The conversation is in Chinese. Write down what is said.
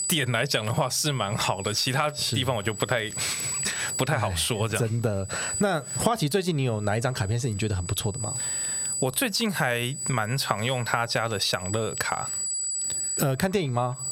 点来讲的话是蛮好的，其他地方我就不太 不太好说。这样、哎、真的？那花旗最近你有哪一张卡片是你觉得很不错的吗？我最近还蛮常用他家的享乐卡。呃，看电影吗